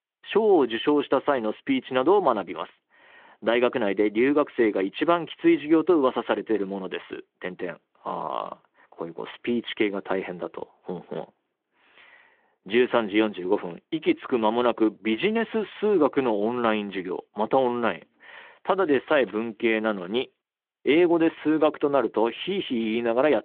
、賞を受賞した際のスピーチなどを学びます。大学内で留学生が一番きつい授業と噂されているものです。点々。あんこういうスピーチ系が大変だと。ほんほん。13時45分、息つく間もなくビジネス数学のオンライン授業。またオンライン。ただでさえ文系なのに、英語で数学となるとひいひい言いながらや